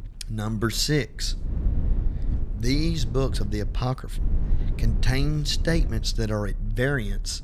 number six, these books of the apocrypha contain statements that are at variance